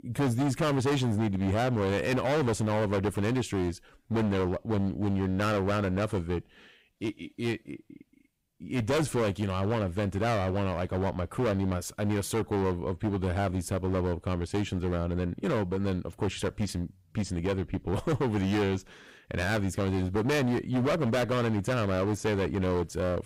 because these conversations need to be had more. And all of us in all of our different industries, when they're when when you're not around enough of it, it. it, it it does feel like you know I wanna vent it out i wanna like I want my crew i need my i need a circle of, of people to have these type of level of conversations around, and then you know but and then of course you start piecing piecing together people over the years and have these conversations but man you you're welcome back on anytime I always say that you know it's uh